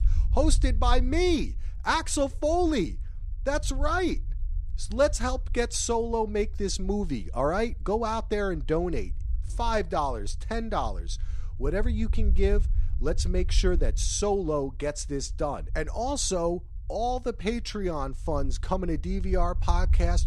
hosted by me, Axel Foley. That's right. So let's help get Solo make this movie, all right? Go out there and donate. $5, $10, whatever you can give. Let's make sure that Solo gets this done. And also, all the Patreon funds coming to DVR